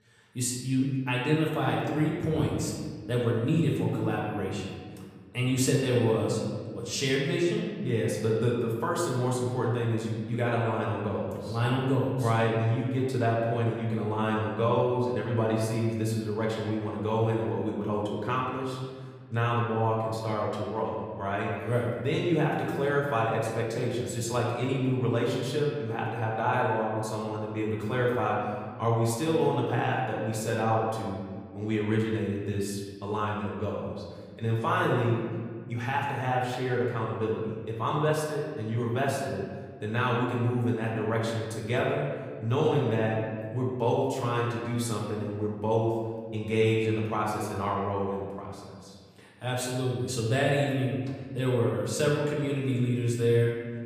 you you identified three points that were needed for collaboration. And you said there was what, shared vision? Yeah, so the, the, the first and most important thing is you, you got to align on goals. Align on goals. Right? When you get to that point and you can align on goals and everybody sees this is the direction we want to go in and what we would hope to accomplish, now the ball can start to roll, right? Right. Then you have to clarify expectations. Just like any new relationship, you have to have dialogue with someone to be able to clarify are we still on the path that we set out to. When we originated this alignment of goals. And then finally, you have to have shared accountability. If I'm vested and you are vested, then now we can move in that direction together, knowing that we're both trying to do something and we're both engaged in the process and our role in the process. Absolutely. So that evening, there were several community leaders there,